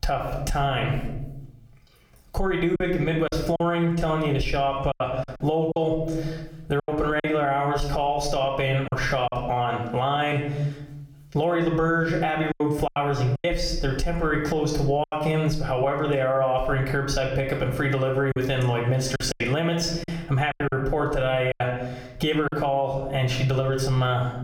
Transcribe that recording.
tough time. Corey Dubick and Midwest Flooring telling you to shop uh, local. They're open regular hours. Call, stop in, or shop online. Laurie Leberge Abbey Road Flowers and Gifts. They're temporary closed to walk-ins. However, they are offering curbside pickup and free delivery within Lloydminster city limits. I'm happy to report that I uh, gave her a call and she delivered some uh,